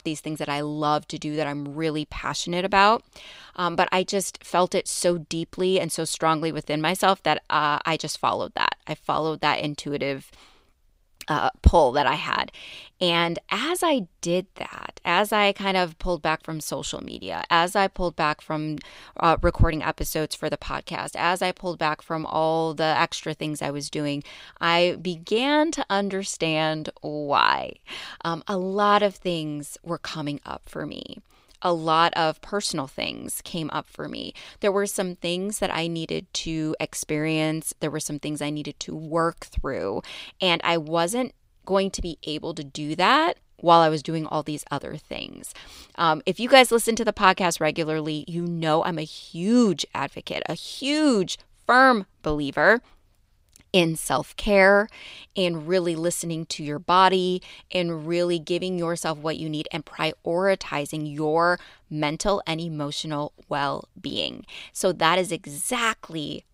these things that I love to do that I'm really passionate about. Um, but I just felt it so deeply and so strongly within myself that uh, I just followed that. I followed that intuitive uh, pull that I had. And as I did that, as I kind of pulled back from social media, as I pulled back from uh, recording episodes for the podcast, as I pulled back from all the extra things I was doing, I began to understand why. Um, a lot of things were coming up for me. A lot of personal things came up for me. There were some things that I needed to experience, there were some things I needed to work through. And I wasn't going to be able to do that while I was doing all these other things um, if you guys listen to the podcast regularly you know I'm a huge advocate a huge firm believer in self-care and really listening to your body and really giving yourself what you need and prioritizing your mental and emotional well-being. So that is exactly